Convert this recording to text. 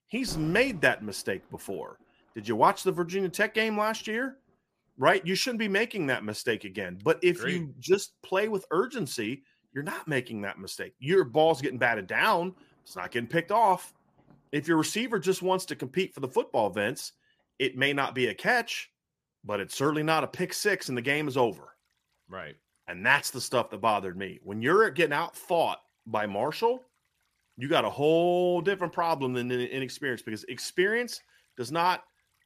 he's made that mistake before. Did you watch the Virginia Tech game last year? Right. You shouldn't be making that mistake again. But if Agreed. you just play with urgency, you're not making that mistake. Your ball's getting batted down; it's not getting picked off. If your receiver just wants to compete for the football, Vince, it may not be a catch, but it's certainly not a pick six, and the game is over. Right. And that's the stuff that bothered me when you're getting out fought by Marshall. You got a whole different problem than, than inexperience, because experience does not